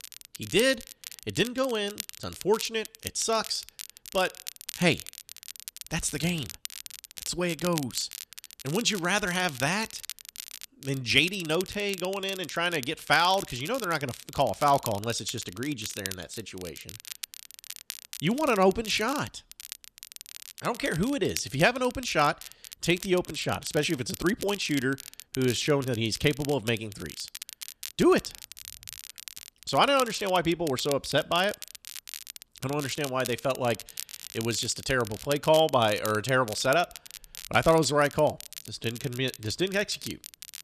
He did. It didn't go in. It's unfortunate. It sucks. But hey, that's the game. That's the way it goes. And wouldn't you rather have that than JD Note going in and trying to get fouled? Because you know they're not going to call a foul call unless it's just egregious there in that situation. You want an open shot. I don't care who it is. If you have an open shot, take the open shot, especially if it's a three point shooter who has shown that he's capable of making threes. Do it so i don't understand why people were so upset by it i don't understand why they felt like it was just a terrible play call by or a terrible setup but i thought it was the right call this didn't, didn't execute